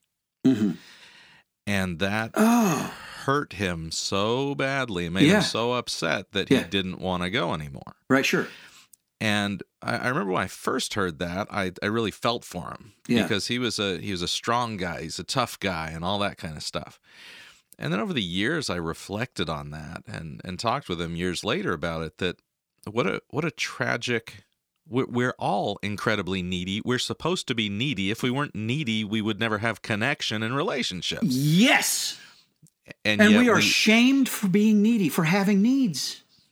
mm-hmm. and that oh. hurt him so badly it made yeah. him so upset that yeah. he didn't want to go anymore right sure and I, I remember when i first heard that i i really felt for him yeah. because he was a he was a strong guy he's a tough guy and all that kind of stuff and then over the years i reflected on that and and talked with him years later about it that what a what a tragic we're all incredibly needy. We're supposed to be needy. If we weren't needy, we would never have connection and relationships. Yes. And, and we are we... shamed for being needy, for having needs.